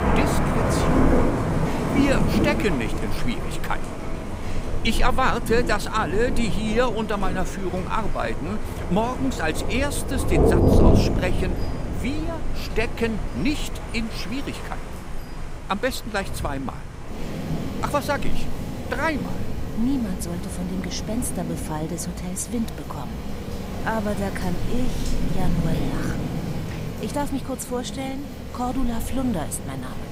Diskretion. Wir stecken nicht in Schwierigkeiten. Ich erwarte, dass alle, die hier unter meiner Führung arbeiten, morgens als erstes den Satz aussprechen Wir stecken nicht in Schwierigkeiten. Am besten gleich zweimal. Ach, was sag ich? Dreimal. Niemand sollte von dem Gespensterbefall des Hotels Wind bekommen. Aber da kann ich ja nur lachen. Ich darf mich kurz vorstellen. Cordula Flunder ist mein Name.